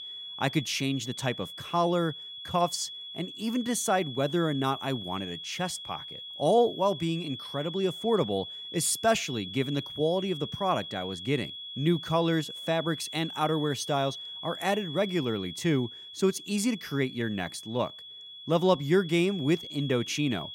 I could change the type of collar, cuffs, And even decide whether or not I wanted a chest pocket, all while being incredibly affordable, especially given the quality of the product I was getting. New colors, fabrics, and outerwear styles are added regularly, too, so it's easy to create your next look. Level up your game with Indochino.